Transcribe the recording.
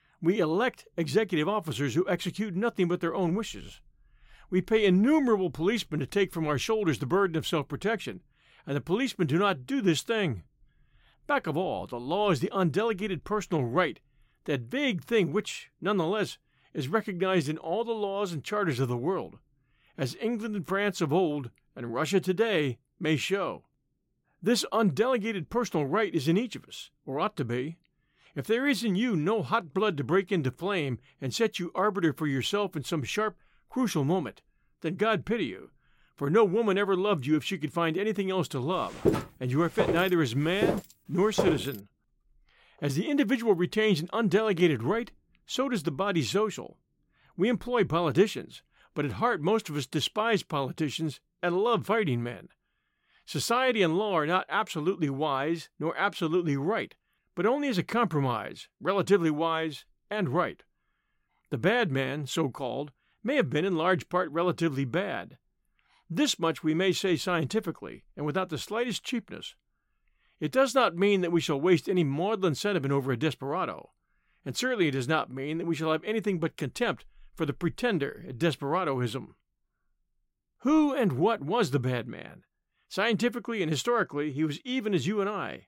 We elect executive officers who execute nothing but their own wishes. We pay innumerable policemen to take from our shoulders the burden of self protection, and the policemen do not do this thing. Back of all, the law is the undelegated personal right, that vague thing which, nonetheless, is recognized in all the laws and charters of the world, as England and France of old and Russia today may show. This undelegated personal right is in each of us, or ought to be. If there is in you no hot blood to break into flame and set you arbiter for yourself in some sharp, crucial moment, then God pity you, for no woman ever loved you if she could find anything else to love, and you are fit neither as man nor citizen. As the individual retains an undelegated right, so does the body social. We employ politicians, but at heart most of us despise politicians and love fighting men. Society and law are not absolutely wise nor absolutely right. But only as a compromise, relatively wise and right. The bad man, so called, may have been in large part relatively bad. This much we may say scientifically and without the slightest cheapness. It does not mean that we shall waste any maudlin sentiment over a desperado, and certainly it does not mean that we shall have anything but contempt for the pretender at desperadoism. Who and what was the bad man? Scientifically and historically, he was even as you and I.